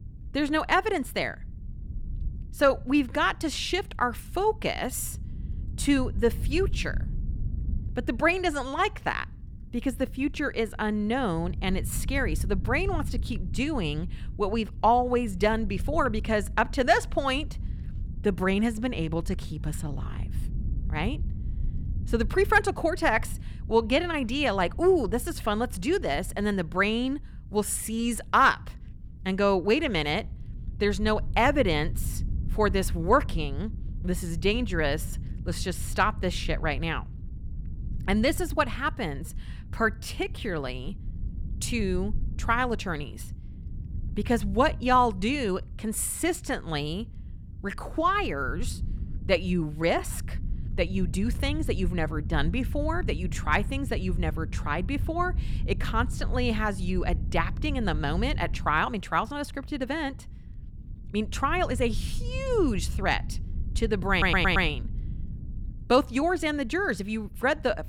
There's no evidence there. So, we've got to shift our focus to the future. But the brain doesn't like that. Because the future is unknown and it's scary. So the brain wants to keep doing what we've always done before because up to this point, the brain has been able to keep us alive, right? So the prefrontal cortex will get an idea like, ooh, this is fun, let's do this. And then the brain will seize up and go, wait a minute, there's no evidence for this working. This is dangerous. Let's just stop this shit right now. And this is what happens, particularly to trial attorneys. Because what y'all do consistently requires that you risk, that you do things that you've never done before, that you try things that you've never tried before. It constantly has you adapting in the moment at trial. I mean, trial's not a scripted event, I mean, trial is a huge threat to the brain. Both yours and the jurors. If you've read the